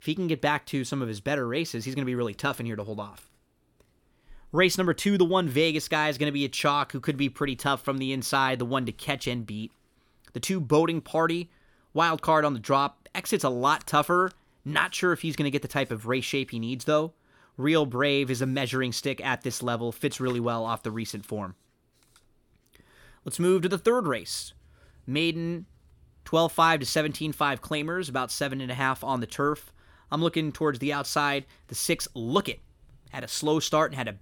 If he can get back to some of his better races, he's going to be really tough in here to hold off. Race number two, the one Vegas guy is going to be a chalk who could be pretty tough from the inside, the one to catch and beat. The two boating party. Wild card on the drop. Exit's a lot tougher. Not sure if he's going to get the type of race shape he needs, though. Real brave is a measuring stick at this level. Fits really well off the recent form. Let's move to the third race. Maiden, twelve five to seventeen five claimers, about seven and a half on the turf. I'm looking towards the outside. The six, look it, had a slow start and had a